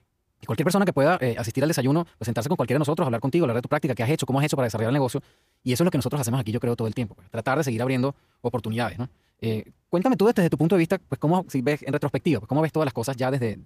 que cualquier persona que pueda eh, asistir al desayuno, pues sentarse con cualquiera de nosotros, hablar contigo, hablar de tu práctica, que has hecho, cómo has hecho para desarrollar el negocio. Y eso es lo que nosotros hacemos aquí, yo creo, todo el tiempo. Pues. Tratar de seguir abriendo oportunidades. ¿no? Eh, cuéntame tú desde, desde tu punto de vista, pues cómo si ves en retrospectiva, pues cómo ves todas las cosas ya desde,